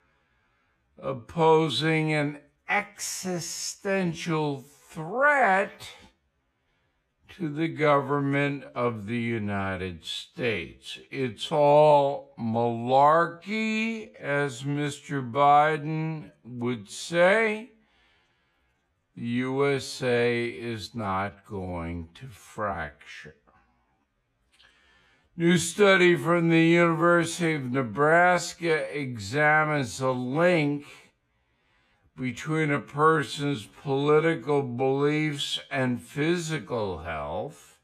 opposing an existential threat to the government of the United States, it's all malarkey, as Mr. Biden would say. The USA is not going to fracture. New study from the University of Nebraska examines a link between a person's political beliefs and physical health.